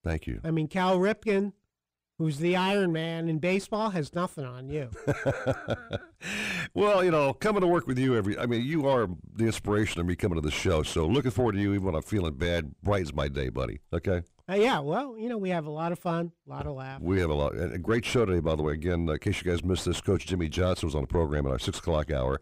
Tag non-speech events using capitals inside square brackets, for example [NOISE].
Thank you. I mean, Cal Ripken, who's the Iron Man in baseball, has nothing on you. [LAUGHS] well, you know, coming to work with you every. I mean, you are the inspiration of me coming to the show. So, looking forward to you even when I'm feeling bad brightens my day, buddy. Okay. Uh, yeah, well, you know, we have a lot of fun, a lot of laughs. We have a lot. A great show today, by the way. Again, in case you guys missed this, Coach Jimmy Johnson was on the program at our six o'clock hour.